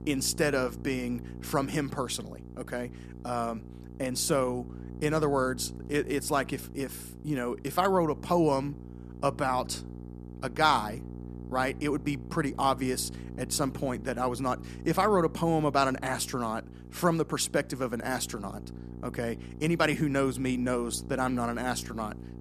instead of being from him personally okay um, and so in other words it, it's like if if you know if i wrote a poem about a guy right it would be pretty obvious at some point that i was not if i wrote a poem about an astronaut from the perspective of an astronaut okay anybody who knows me knows that i'm not an astronaut